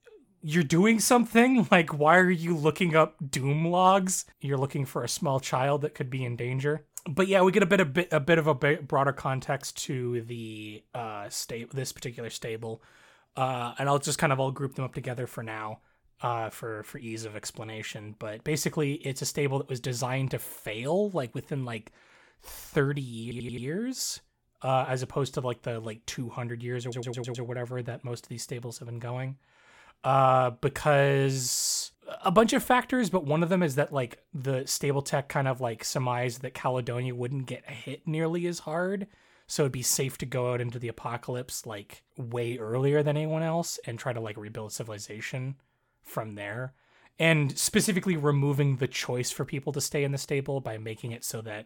you're doing something like why are you looking up Doom logs? You're looking for a small child that could be in danger. But yeah, we get a bit of bit a bit of a broader context to the uh state this particular stable, uh, and I'll just kind of all group them up together for now. Uh, for for ease of explanation, but basically it's a stable that was designed to fail like within like thirty years, uh, as opposed to like the like two hundred years or whatever that most of these stables have been going. Uh, because a bunch of factors, but one of them is that like the stable tech kind of like surmised that Caledonia wouldn't get a hit nearly as hard, so it'd be safe to go out into the apocalypse like way earlier than anyone else and try to like rebuild civilization from there. And specifically, removing the choice for people to stay in the stable by making it so that